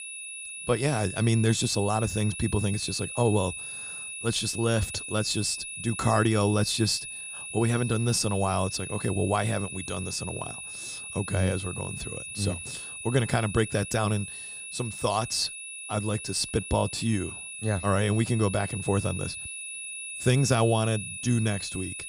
but yeah, I mean there's just a lot of things. People think it's just like, oh well, let's just lift, let's just do cardio, let's just well, we haven't done this in a while. It's like, okay, well, why haven't we done this in a while? Okay, mm-hmm. as we're going through it. Mm-hmm. So we're gonna kinda break that down and some thoughts I'd like to spitball to you. Yeah. All right, and we can go back and forth on this things I want to do next week